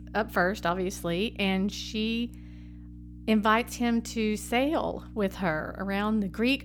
up first obviously, and she invites him to sail with her around the Greek